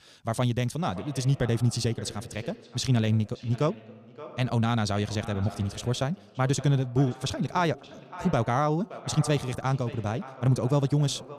waarvan je denkt van, nou, het is niet per definitie zeker dat ze gaan vertrekken. Misschien alleen Nico. Nico. En Onana zou je gezegd hebben, mocht hij niet geschorst zijn. Maar dus ze kunnen de boel waarschijnlijk Aja goed bij elkaar houden. Misschien twee gerichte aankopen erbij. Maar dan er moeten ook wel wat jongens.